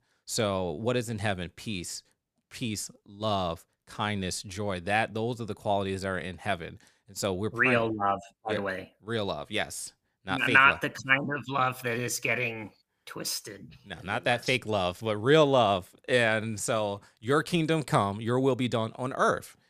So what is in heaven? Peace. Peace, love, kindness, joy. That those are the qualities that are in heaven. And so we're real praying. love, by yeah. the way. Real love. Yes. Not no, fake not love. the kind of love that is getting twisted. No, not much. that fake love, but real love. And so your kingdom come, your will be done on earth.